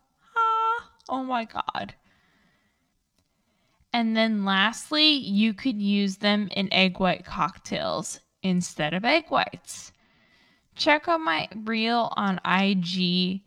Ah, oh my god! And then, lastly, you could use them in egg white cocktails instead of egg whites. Check out my reel on IG